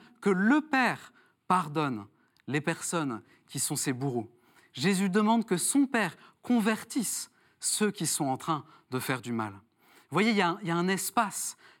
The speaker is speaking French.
que le Père pardonne les personnes qui sont ses bourreaux. Jésus demande que son Père convertisse ceux qui sont en train de faire du mal. Vous voyez, il y, a un, il y a un espace